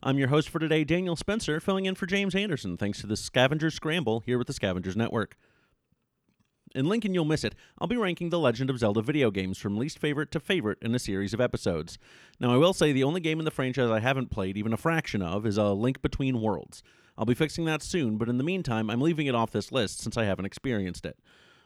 I'm your host for today, Daniel Spencer, filling in for James Anderson, thanks to the Scavenger Scramble here with the Scavengers Network. In Link, and you'll miss it, I'll be ranking the Legend of Zelda video games from least favorite to favorite in a series of episodes. Now, I will say the only game in the franchise I haven't played even a fraction of is a Link Between Worlds. I'll be fixing that soon, but in the meantime, I'm leaving it off this list since I haven't experienced it.